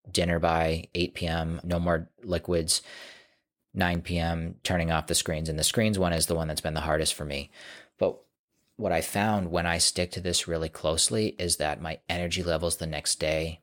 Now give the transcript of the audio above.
dinner by 8 PM, no more liquids. 9 PM, turning off the screens and the screens one is the one that's been the hardest for me. But what I found when I stick to this really closely is that my energy levels the next day